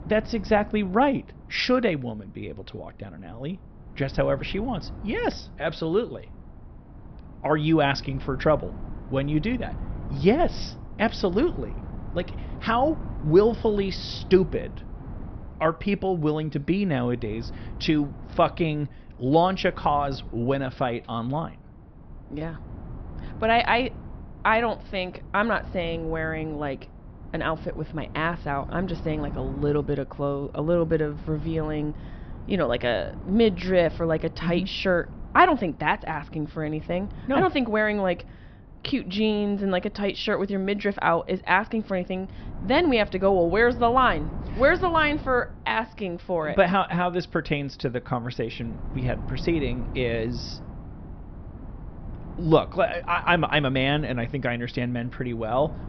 that's exactly right. Should a woman be able to walk down an alley dress however she wants? Yes, absolutely. Are you asking for trouble when you do that? Yes, absolutely. Like, how willfully stupid are people willing to be nowadays to fucking launch a cause, win a fight online? Yeah. But I. I... I don't think I'm not saying wearing like an outfit with my ass out. I'm just saying like a little bit of clothes, a little bit of revealing, you know, like a midriff or like a tight mm-hmm. shirt. I don't think that's asking for anything. No. I don't think wearing like cute jeans and like a tight shirt with your midriff out is asking for anything. Then we have to go. Well, where's the line? Where's the line for asking for it? But how how this pertains to the conversation we had preceding is. Look, I, I'm I'm a man, and I think I understand men pretty well.